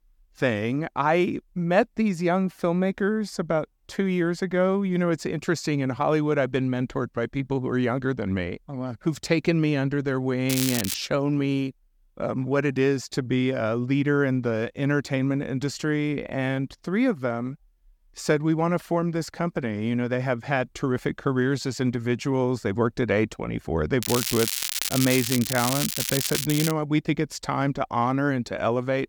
thing. I met these young filmmakers about two years ago. You know, it's interesting in Hollywood, I've been mentored by people who are younger than me, oh, wow. who've taken me under their wing and shown me um, what it is to be a leader in the entertainment industry. And three of them, said we want to form this company you know they have had terrific careers as individuals they've worked at a24 they've worked with amazing talent that they said you know what, we think it's time to honor and to